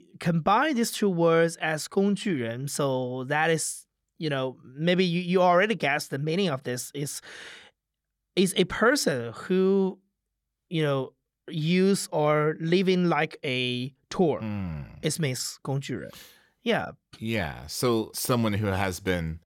combine these two words as 工具人. so that is you know maybe you, you already guessed the meaning of this is is a person who you know use or living like a tour it means 工具人. Yeah. Yeah. So someone who has been